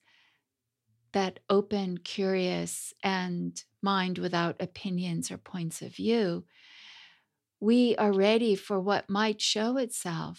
that open, curious, and mind without opinions or points of view, we are ready for what might show itself,